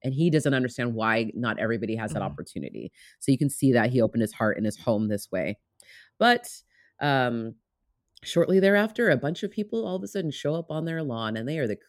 and he doesn't understand why not everybody has that oh. opportunity so you can see that he opened his heart in his home this way but um shortly thereafter a bunch of people all of a sudden show up on their lawn and they are the